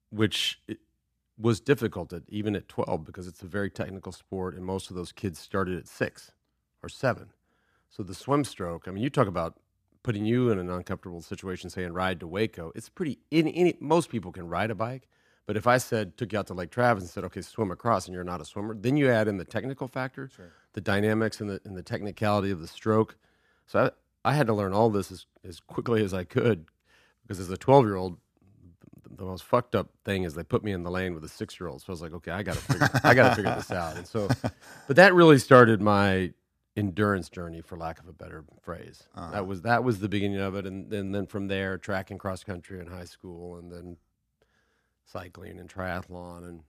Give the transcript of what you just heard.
which it was difficult at, even at twelve because it's a very technical sport, and most of those kids started at six or seven. So the swim stroke—I mean, you talk about putting you in an uncomfortable situation, saying ride to Waco. It's pretty. In, in most people can ride a bike, but if I said took you out to Lake Travis and said, "Okay, swim across," and you're not a swimmer, then you add in the technical factors, sure. the dynamics, and the, and the technicality of the stroke. So I, I had to learn all this as, as quickly as I could because as a 12-year-old, the most fucked-up thing is they put me in the lane with a six-year-old. so i was like, okay, i gotta figure this, I gotta figure this out. And so, but that really started my endurance journey, for lack of a better phrase. Uh-huh. That, was, that was the beginning of it. and, and then from there, track and cross country in high school, and then cycling and triathlon. do and